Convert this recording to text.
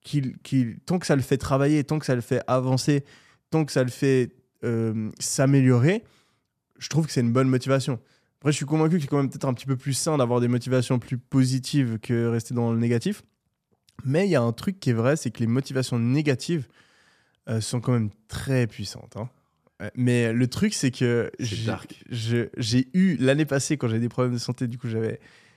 Qu'il, qu'il, tant que ça le fait travailler, tant que ça le fait avancer, tant que ça le fait euh, s'améliorer, je trouve que c'est une bonne motivation. Après, je suis convaincu qu'il est quand même peut-être un petit peu plus sain d'avoir des motivations plus positives que rester dans le négatif. Mais il y a un truc qui est vrai, c'est que les motivations négatives euh, sont quand même très puissantes. Hein. Mais le truc, c'est que c'est j'ai, je, j'ai eu l'année passée, quand j'avais des problèmes de santé, du coup, j'avais